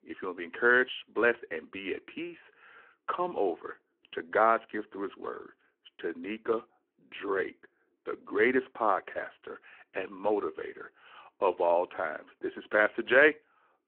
if you want to be encouraged, blessed, and be at peace, come over to God's gift through his word. Tanika Drake, the greatest podcaster and motivator of all times. This is Pastor Jay.